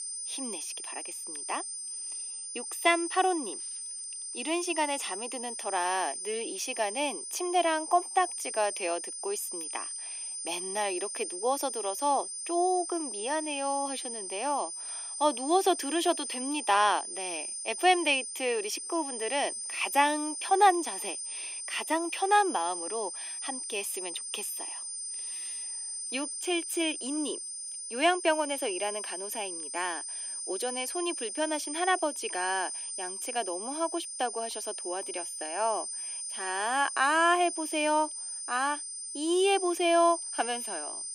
힘내시기 바라겠습니다. 6385님, 이른 시간에 잠이 드는 터라 늘이 시간은 침대랑 껌딱지가 되어 듣고 있습니다. 맨날 이렇게 누워서 들어서 조금 미안해요 하셨는데요. 어 누워서 들으셔도 됩니다. 네. FM 데이트 우리 식구분들은 가장 편한 자세, 가장 편한 마음으로 함께 했으면 좋겠어요. 677이 님. 요양병원에서 일하는 간호사입니다. 오전에 손이 불편하신 할아버지가 양치가 너무 하고 싶다고 하셔서 도와드렸어요. 자, 아해 보세요. 아, 해보세요. 아. 이해 보세요 하면서요